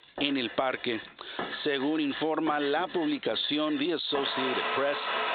en el parque. Según informa la publicación The Associated Press,